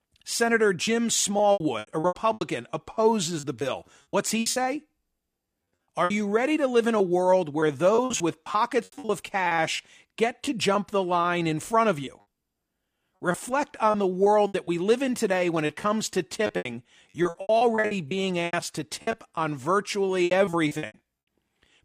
Senator Jim Smallwood, a Republican, opposes the bill. What's he say? Are you ready to live in a world where those with pockets full of cash get to jump the line in front of you? Reflect on the world that we live in today when it comes to tipping. You're already being asked to tip on virtually everything.